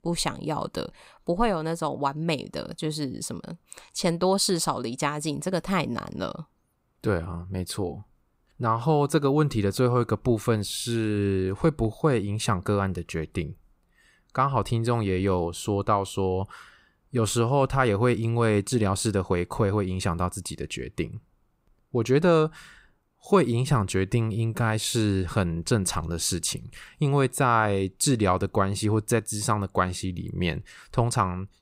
不想要的。不会有那种完美的，就是什么钱多事少离家近，这个太难了。对啊，没错。然后这个问题的最后一个部分是会不会影响个案的决定？刚好听众也有说到说。有时候他也会因为治疗师的回馈，会影响到自己的决定。我觉得会影响决定应该是很正常的事情，因为在治疗的关系或在咨商的关系里面，通常